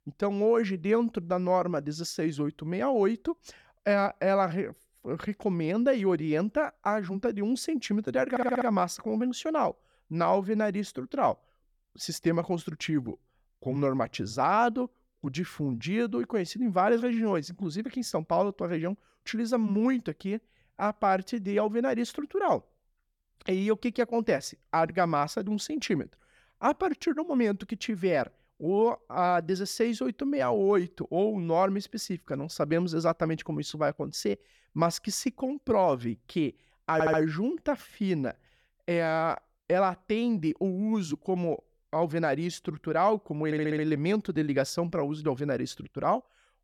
Então, hoje, dentro da norma 16868, é, ela re- recomenda e orienta a junta de 1 centímetro de argamassa convencional, na alvenaria estrutural. Sistema construtivo com normatizado, o difundido e conhecido em várias regiões, inclusive aqui em São Paulo, a tua região, utiliza muito aqui a parte de alvenaria estrutural. E o que, que acontece? A argamassa é de um centímetro. A partir do momento que tiver o a 16868, ou norma específica, não sabemos exatamente como isso vai acontecer, mas que se comprove que a junta fina é, ela atende o uso como. Alvenaria estrutural como elemento de ligação para uso de alvenaria estrutural,